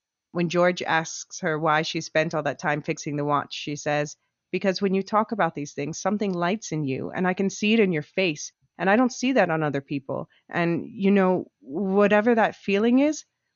When George asks her why she spent all that time fixing the watch, she says, Because when you talk about these things, something lights in you, and I can see it in your face. And I don't see that on other people. And you know, whatever that feeling is,